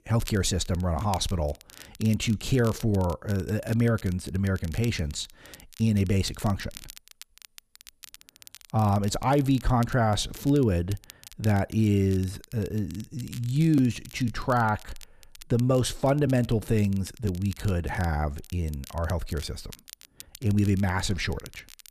healthcare system, run a hospital, and to care for uh, Americans and American patients in a basic function. Um, it's IV contrast fluid that is uh, used to track the most fundamental things that we could have in our healthcare system. And we have a massive shortage.